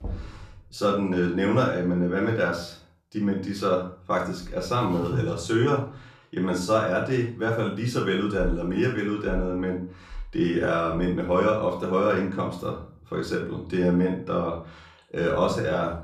sådan, nævner, at, hvad med deres, de mænd, de så faktisk er sammen med, eller søger, Jamen, så er det i hvert fald lige så veluddannede eller mere veluddannede mænd. Det er mænd med højere, ofte højere indkomster, for eksempel. Det er mænd, der øh, også er